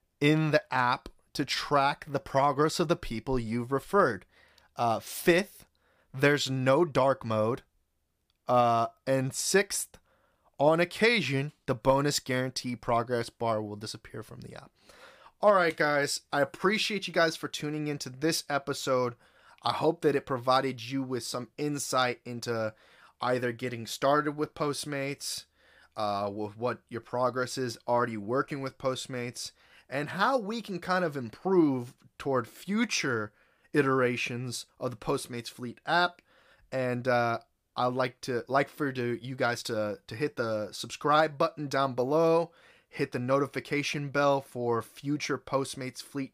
in the app. To track the progress of the people you've referred. Uh, fifth, there's no dark mode. Uh, and sixth, on occasion, the bonus guarantee progress bar will disappear from the app. All right, guys, I appreciate you guys for tuning into this episode. I hope that it provided you with some insight into either getting started with Postmates, uh, with what your progress is already working with Postmates. And how we can kind of improve toward future iterations of the Postmates Fleet app, and uh, I'd like to like for the, you guys to to hit the subscribe button down below, hit the notification bell for future Postmates Fleet